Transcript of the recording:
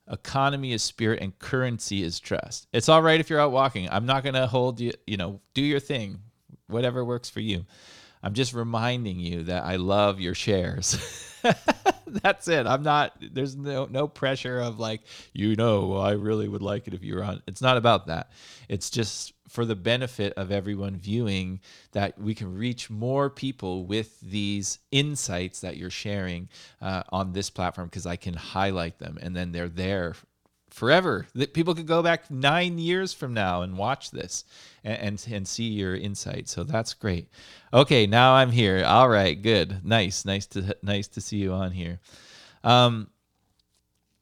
Economy is spirit, and currency is trust. It's all right if you're out walking. I'm not going to hold you, you know, do your thing, whatever works for you. I'm just reminding you that I love your shares. That's it. I'm not. There's no no pressure of like you know. I really would like it if you were on. It's not about that. It's just for the benefit of everyone viewing that we can reach more people with these insights that you're sharing uh, on this platform because I can highlight them and then they're there. Forever that people could go back nine years from now and watch this and, and, and see your insight. So that's great. Okay, now I'm here. All right, good, nice, nice to nice to see you on here. Um,